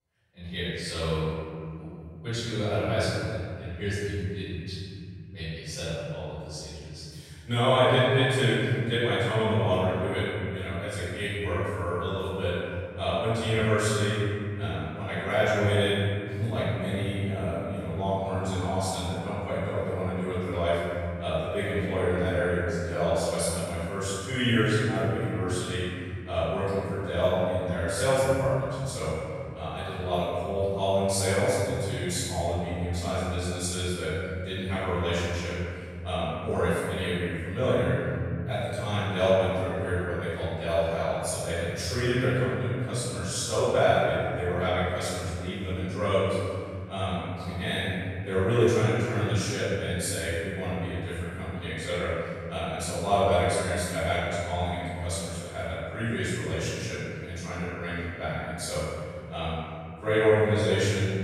and here. So what did you do out of high school? It, it appears that you didn't maybe set up all of the stages. No, I did get to dip my toe in the water and do it, you know, as a gig work for a little bit. Uh, went to university. Um, when I graduated. Like many, uh, you know, Longhorns in Austin that don't quite know what they want to do with their life, uh, the big employer in that area was Dell. So I spent my first two years out of university uh, working for Dell in their sales department, and so uh, I did a lot of cold calling sales into small and medium sized businesses that didn't have a relationship, um, or if any of you are familiar. At the time, Dell went through a period of what they called Dell hell. So they had treated their company, customers so badly that they were having customers leave them in droves. Um, and they were really trying to turn the ship and say, we want to be a different company, et cetera. Uh, and so a lot of that experience that I had was calling into customers that had had a previous relationship and trying to bring them back. And so, um, great organization